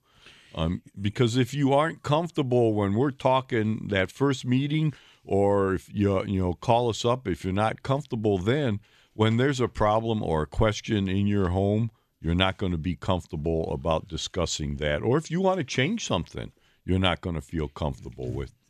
um, because if you aren't comfortable when we're talking that first meeting, or if you you know call us up, if you're not comfortable, then when there's a problem or a question in your home, you're not going to be comfortable about discussing that, or if you want to change something, you're not going to feel comfortable with.